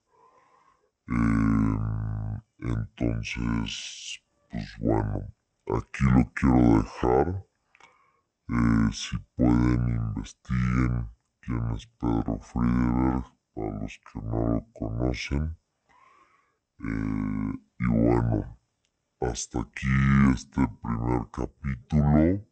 Eh, entonces, pues bueno, aquí lo quiero dejar. Eh, si pueden, investiguen quién es Pedro Friedeberg para los que no lo conocen. Eh, y bueno, hasta aquí este primer capítulo.